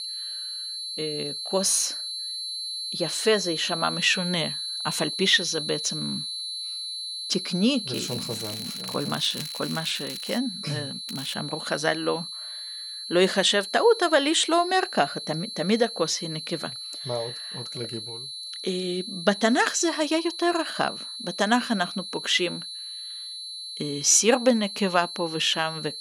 אה, כוס יפה זה יישמע משונה, אף על פי שזה בעצם תקני, בלשון כי... בלשון חז"ל, כי חזל כל, כן. מה ש... כל מה ש... כן, מה שאמרו, חז"ל לא. לא ייחשב טעות, אבל איש לא אומר ככה, תמיד, תמיד הכוס היא נקבה. מה עוד, עוד כלי גיבול? בתנ״ך זה היה יותר רחב. בתנ״ך אנחנו פוגשים אה, סיר בנקבה פה ושם,